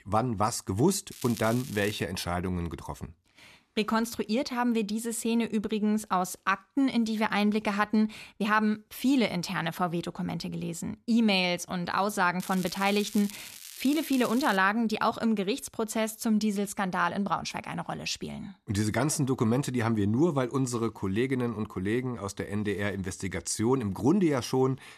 wann was gewusst und dann welche Entscheidungen getroffen. Rekonstruiert haben wir diese Szene übrigens aus Akten, in die wir Einblicke hatten. Wir haben viele interne VW-Dokumente gelesen, E-Mails und Aussagen von Beteiligten. Viele, viele Unterlagen, die auch im Gerichtsprozess zum Dieselskandal in Braunschweig eine Rolle spielen. Und diese ganzen Dokumente, die haben wir nur, weil unsere Kolleginnen und Kollegen aus der NDR-Investigation im Grunde ja schon